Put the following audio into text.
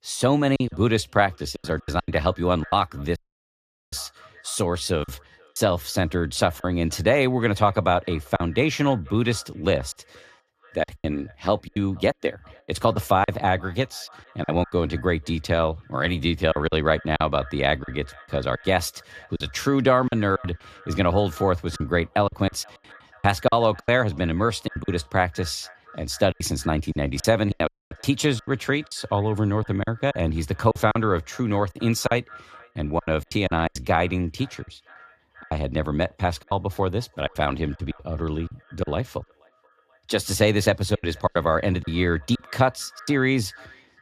So many Buddhist practices are designed to help you unlock this source of. Self centered suffering. And today we're going to talk about a foundational Buddhist list that can help you get there. It's called the five aggregates. And I won't go into great detail or any detail really right now about the aggregates because our guest, who's a true Dharma nerd, is going to hold forth with some great eloquence. Pascal Eau Claire has been immersed in Buddhist practice and study since 1997. He now teaches retreats all over North America and he's the co founder of True North Insight and one of TNI's guiding teachers. I had never met Pascal before this, but I found him to be utterly delightful. Just to say, this episode is part of our end of the year deep cuts series,